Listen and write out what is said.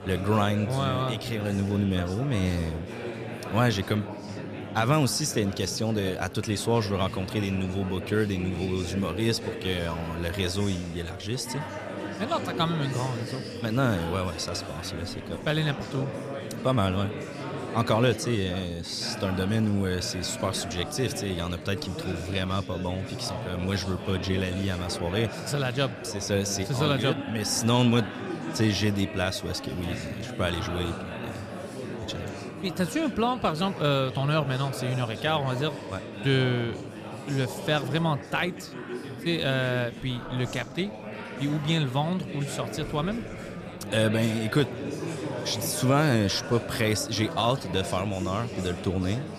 le grind, ouais. du écrire le nouveau numéro. Mais euh, ouais, j'ai comme. Avant aussi, c'était une question de. À toutes les soirs, je veux rencontrer des nouveaux bookers, des nouveaux humoristes pour que on, le réseau y, y élargisse, tu sais. Maintenant, t'as quand même un grand réseau. Maintenant, ouais, ouais, ça se passe, là, c'est correct. Tu aller n'importe où. Pas mal, ouais. Encore là, tu sais, euh, c'est un domaine où euh, c'est super subjectif, tu sais. Il y en a peut-être qui me trouvent vraiment pas bon puis qui sont comme, moi, je veux pas Jill à ma soirée. C'est ça la job. C'est ça, c'est, c'est horrible, ça, la job Mais sinon, moi. Tu sais, j'ai des places où est-ce que oui, je peux aller jouer et euh, etc. Puis as-tu un plan, par exemple, euh, ton heure maintenant, c'est une heure et quart, on va dire, ouais. de le faire vraiment tête, tu sais, euh, puis le capter, puis ou bien le vendre ou le sortir toi-même? Euh, ben écoute, je dis souvent, euh, je suis pas pressé, j'ai hâte de faire mon heure puis de le tourner.